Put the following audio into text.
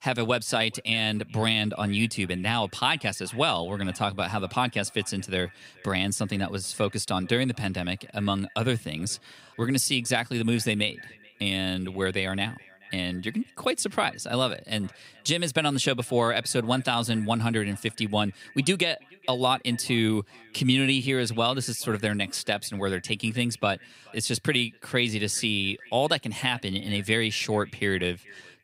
have a website and brand on YouTube and now a podcast as well. We're going to talk about how the podcast fits into their brand, something that was focused on during the pandemic, among other things. We're going to see exactly the moves they made and where they are now. And you're going to be quite surprised. I love it. And Jim has been on the show before, episode 1151. We do get a lot into community here as well. This is sort of their next steps and where they're taking things, but it's just pretty crazy to see all that can happen in a very short period of